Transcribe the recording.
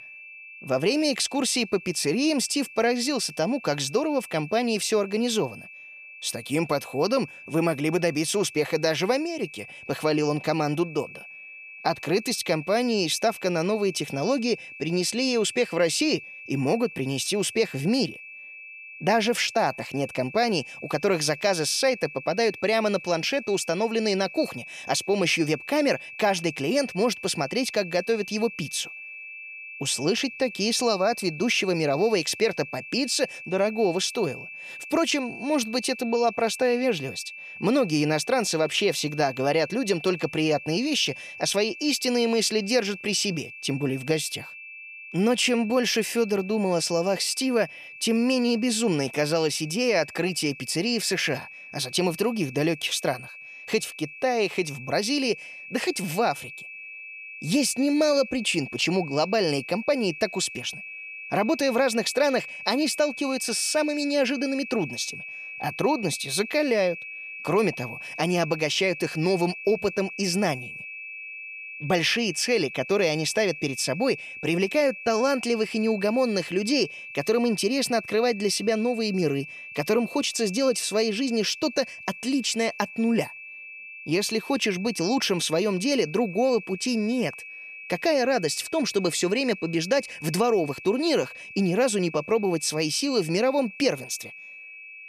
Во время экскурсии по пиццериям Стив поразился тому, как здорово в компании все организовано. «С таким подходом вы могли бы добиться успеха даже в Америке», — похвалил он команду Дода. Открытость компании и ставка на новые технологии принесли ей успех в России и могут принести успех в мире. Даже в Штатах нет компаний, у которых заказы с сайта попадают прямо на планшеты, установленные на кухне, а с помощью веб-камер каждый клиент может посмотреть, как готовят его пиццу. Услышать такие слова от ведущего мирового эксперта по пицце дорогого стоило. Впрочем, может быть, это была простая вежливость. Многие иностранцы вообще всегда говорят людям только приятные вещи, а свои истинные мысли держат при себе, тем более в гостях. Но чем больше Федор думал о словах Стива, тем менее безумной казалась идея открытия пиццерии в США, а затем и в других далеких странах. Хоть в Китае, хоть в Бразилии, да хоть в Африке. Есть немало причин, почему глобальные компании так успешны. Работая в разных странах, они сталкиваются с самыми неожиданными трудностями, а трудности закаляют. Кроме того, они обогащают их новым опытом и знаниями. Большие цели, которые они ставят перед собой, привлекают талантливых и неугомонных людей, которым интересно открывать для себя новые миры, которым хочется сделать в своей жизни что-то отличное от нуля. Если хочешь быть лучшим в своем деле, другого пути нет. Какая радость в том, чтобы все время побеждать в дворовых турнирах и ни разу не попробовать свои силы в мировом первенстве.